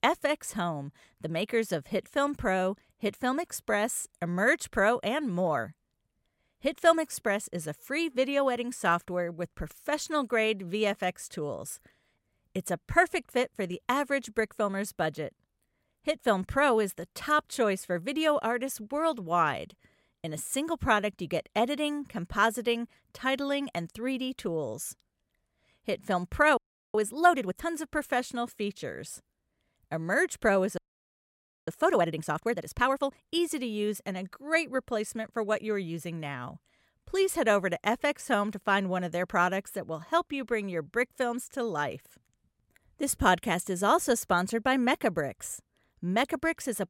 FX Home, the makers of HitFilm Pro, HitFilm Express, Emerge Pro, and more. HitFilm Express is a free video editing software with professional grade VFX tools. It's a perfect fit for the average brick filmer's budget. HitFilm Pro is the top choice for video artists worldwide. In a single product, you get editing, compositing, titling, and 3D tools. HitFilm Pro is loaded with tons of professional features. Emerge Pro is a photo editing software that is powerful, easy to use, and a great replacement for what you are using now. Please head over to FX Home to find one of their products that will help you bring your brick films to life. This podcast is also sponsored by Mechabricks. Mechabricks is a